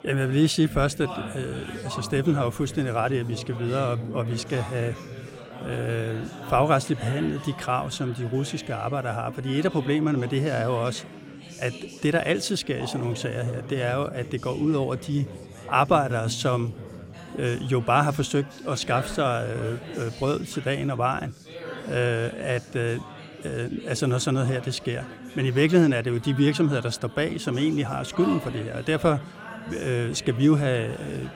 Jamen, jeg vil lige sige først, at øh, altså Steffen har jo fuldstændig ret i, at vi skal videre, og, og vi skal have... Øh, fagrestligt behandlet de krav, som de russiske arbejdere har. Fordi et af problemerne med det her er jo også, at det, der altid sker i sådan nogle sager her, det er jo, at det går ud over de arbejdere, som øh, jo bare har forsøgt at skaffe sig øh, øh, brød til dagen og vejen, øh, at øh, altså når sådan noget her, det sker. Men i virkeligheden er det jo de virksomheder, der står bag, som egentlig har skylden for det her, og derfor øh, skal vi jo have.